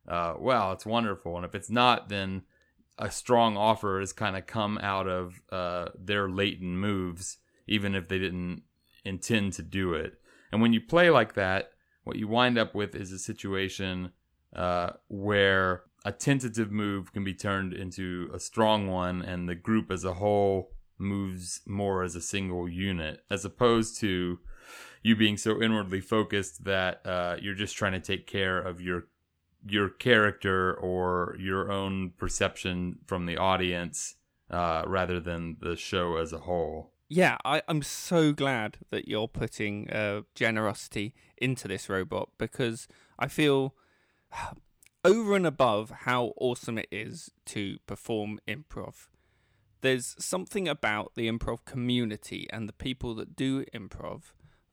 uh, well it's wonderful and if it's not then a strong offer has kind of come out of uh, their latent moves even if they didn't intend to do it and when you play like that what you wind up with is a situation uh, where a tentative move can be turned into a strong one, and the group as a whole moves more as a single unit, as opposed to you being so inwardly focused that uh, you're just trying to take care of your your character or your own perception from the audience, uh, rather than the show as a whole. Yeah, I, I'm so glad that you're putting uh, generosity into this robot because I feel over and above how awesome it is to perform improv, there's something about the improv community and the people that do improv